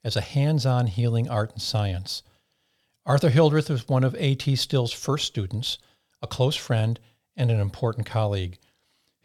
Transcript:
as a hands-on healing art and science. Arthur Hildreth was one of A.T. Still's first students, a close friend and an important colleague.